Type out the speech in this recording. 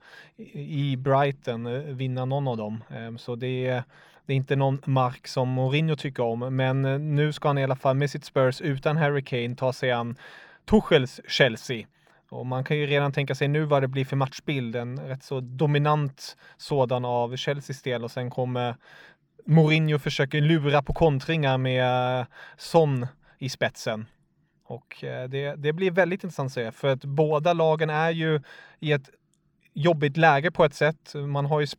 i Brighton vinna någon av dem. Så det är, det är inte någon mark som Mourinho tycker om. Men nu ska han i alla fall med sitt Spurs utan Hurricane ta sig an Tuchels Chelsea. Och man kan ju redan tänka sig nu vad det blir för matchbilden. rätt så dominant sådan av Chelseas del. Och sen kommer Mourinho försöka lura på kontringar med Son i spetsen. Och det, det blir väldigt intressant att se. För att båda lagen är ju i ett jobbigt läge på ett sätt. Man har ju